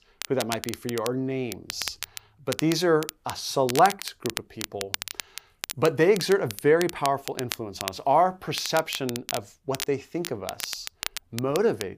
who that might be for you or names, but these are a select group of people. But they exert a very powerful influence on us. Our perception of what they think of us